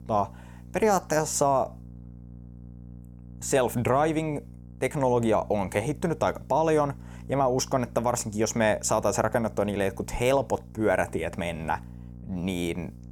periaatteessa self-driving-teknologia on kehittynyt aika paljon. Ja mä uskon, että varsinkin jos me saataisiin rakennettua niille jotkut helpot pyörätiet mennä niin